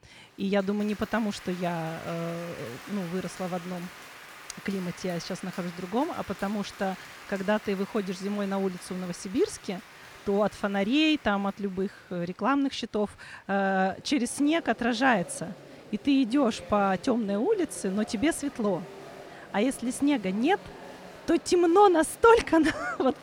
И я думаю, не потому, что я э, ну, выросла в одном климате, а сейчас нахожусь в другом, а потому что, когда ты выходишь зимой на улицу в Новосибирске, то от фонарей, там, от любых рекламных счетов, э, через снег отражается. И ты идешь по темной улице, но тебе светло. А если снега нет то темно настолько, вот